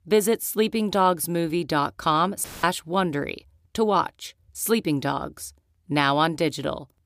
Visit sleepingdogsmovie.com slash Wondery to watch Sleeping Dogs, now on digital.